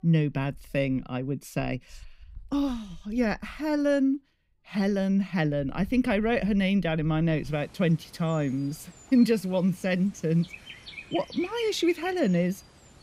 No bad thing, I would say. Oh, yeah. Helen, Helen, Helen. I think I wrote her name down in my notes about 20 times in just one sentence what my issue with helen is